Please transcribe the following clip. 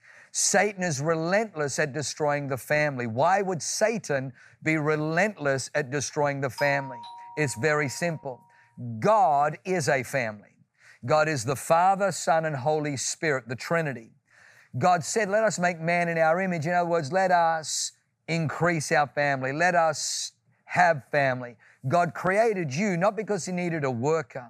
Satan is relentless at destroying the family. Why would Satan be relentless at destroying the family? It's very simple. God is a family. God is the Father, Son, and Holy Spirit, the Trinity. God said, Let us make man in our image. In other words, let us increase our family, let us have family. God created you not because He needed a worker,